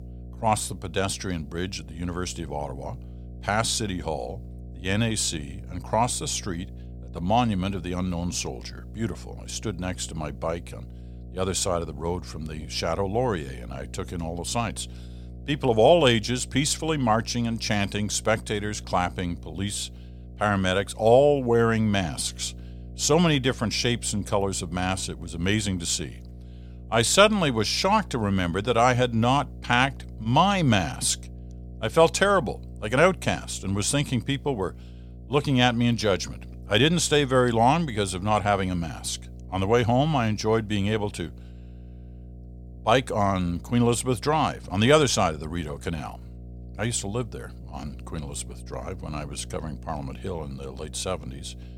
crossed the pedestrian bridge at the University of Ottawa, past City Hall the n a c and crossed the street at the monument of the unknown soldier beautiful i stood next to my bike on the other side of the road from the chateau laurier and i took in all the sights people of all ages peacefully marching and chanting spectators clapping police paramedics all wearing masks so many different shapes and colors of masks it was amazing to see i suddenly was shocked to remember that i had not packed my mask i felt terrible. Like an outcast, and was thinking people were looking at me in judgment. I didn't stay very long because of not having a mask. On the way home, I enjoyed being able to bike on Queen Elizabeth Drive on the other side of the Rideau Canal. I used to live there on Queen Elizabeth Drive when I was covering Parliament Hill in the late 70s. Uh,